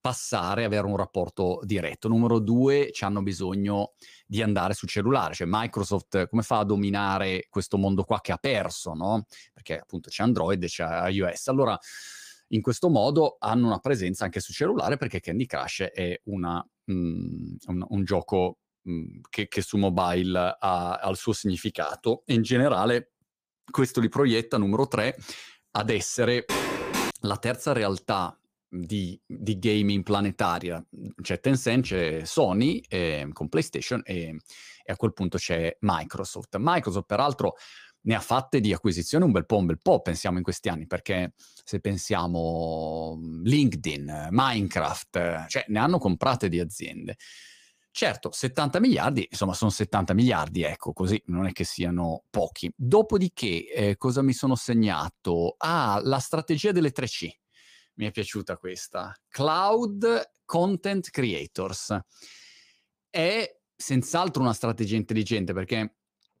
passare ad avere un rapporto diretto. Numero due ci hanno bisogno di andare su cellulare, cioè Microsoft come fa a dominare questo mondo qua che ha perso, no? Perché appunto c'è Android e c'è iOS. Allora, in questo modo hanno una presenza anche su cellulare, perché Candy Crush è una, mm, un, un gioco mm, che, che su mobile ha, ha il suo significato. E in generale. Questo li proietta, numero tre, ad essere la terza realtà di, di gaming planetaria. C'è Tencent, c'è Sony eh, con PlayStation eh, e a quel punto c'è Microsoft. Microsoft, peraltro, ne ha fatte di acquisizione un bel po', un bel po'. Pensiamo in questi anni, perché se pensiamo LinkedIn, Minecraft, eh, cioè ne hanno comprate di aziende. Certo, 70 miliardi, insomma, sono 70 miliardi, ecco, così, non è che siano pochi. Dopodiché eh, cosa mi sono segnato? Ah, la strategia delle 3C. Mi è piaciuta questa. Cloud, content creators. È senz'altro una strategia intelligente perché